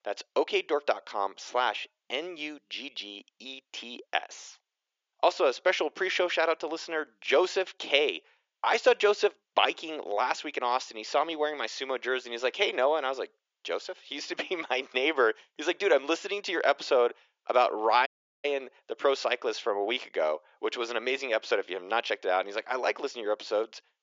That's okdork.com slash N U G G E T S. Also a special pre-show shout out to listener Joseph K. I saw Joseph biking last week in Austin. He saw me wearing my sumo jersey and he's like, "Hey Noah." And I was like, "Joseph?" He used to be my neighbor. He's like, "Dude, I'm listening to your episode about Ryan the pro cyclist from a week ago, which was an amazing episode if you haven't checked it out." And he's like, "I like listening to your episodes